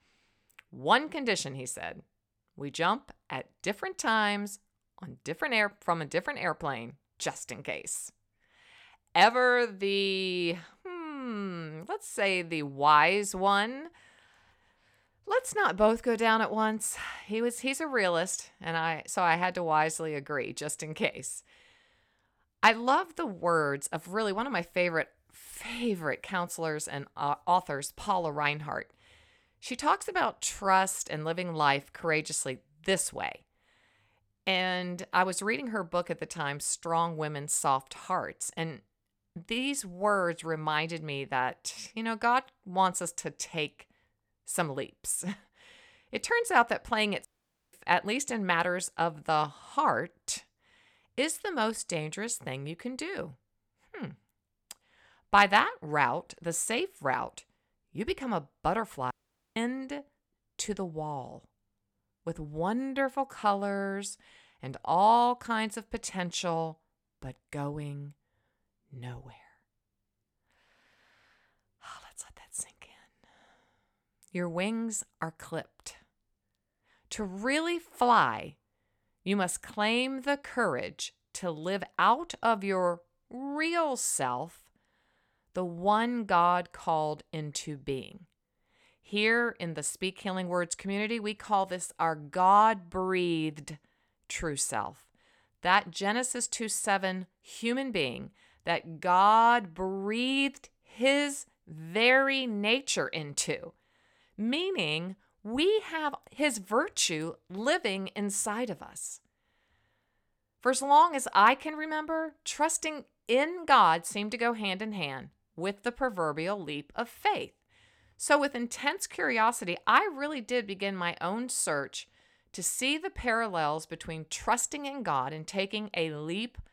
"One condition," he said. "We jump at different times on different air from a different airplane, just in case." Ever the hmm, Hmm, let's say the wise one let's not both go down at once he was he's a realist and i so i had to wisely agree just in case i love the words of really one of my favorite favorite counselors and uh, authors paula reinhardt she talks about trust and living life courageously this way and i was reading her book at the time strong women soft hearts and. These words reminded me that, you know, God wants us to take some leaps. It turns out that playing it safe, at least in matters of the heart, is the most dangerous thing you can do. Hmm. By that route, the safe route, you become a butterfly pinned to the wall with wonderful colors and all kinds of potential, but going. Nowhere. Oh, let's let that sink in. Your wings are clipped. To really fly, you must claim the courage to live out of your real self, the one God called into being. Here in the Speak Healing Words community, we call this our God breathed true self. That Genesis 2 7 human being. That God breathed his very nature into, meaning we have his virtue living inside of us. For as long as I can remember, trusting in God seemed to go hand in hand with the proverbial leap of faith. So, with intense curiosity, I really did begin my own search to see the parallels between trusting in God and taking a leap.